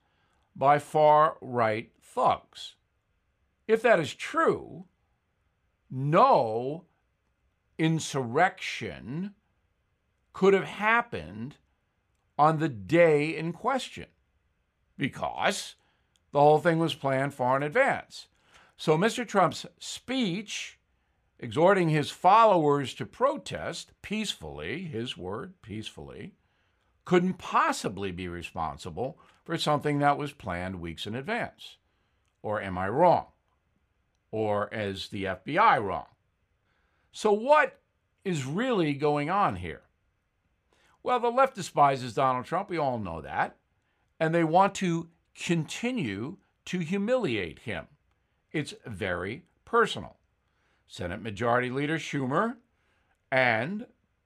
by far right thugs. If that is true, no insurrection could have happened on the day in question because the whole thing was planned far in advance. So, Mr. Trump's speech. Exhorting his followers to protest peacefully, his word peacefully, couldn't possibly be responsible for something that was planned weeks in advance. Or am I wrong? Or is the FBI wrong? So, what is really going on here? Well, the left despises Donald Trump, we all know that, and they want to continue to humiliate him. It's very personal. Senate Majority Leader Schumer and